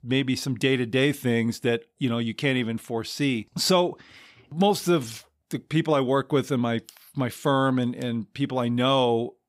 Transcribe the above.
maybe some day to day things that, you know, you can't even foresee. So most of the people I work with in my, my firm and, and people I know,